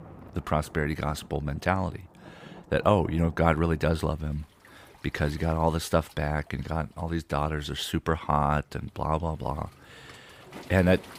the prosperity gospel mentality that oh you know god really does love him because he got all this stuff back and got all these daughters are super hot and blah blah blah and that